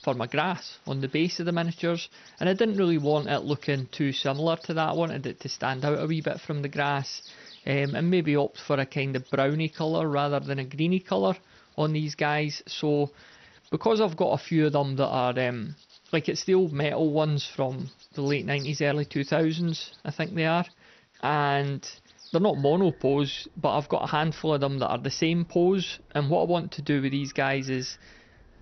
for my grass on the base of the miniatures. And I didn't really want it looking too similar to that. I wanted it to stand out a wee bit from the grass, um, and maybe opt for a kind of brownie colour rather than a greeny colour on these guys. So because I've got a few of them that are. Um, like it's the old metal ones from the late 90s, early 2000s, I think they are. And they're not monopose, but I've got a handful of them that are the same pose. And what I want to do with these guys is